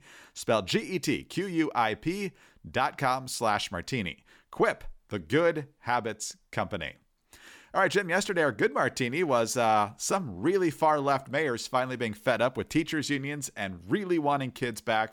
Spell G-E-T-Q-U-I-P dot com slash martini. Quip the Good Habits Company. All right, Jim, yesterday our good martini was uh, some really far left mayors finally being fed up with teachers' unions and really wanting kids back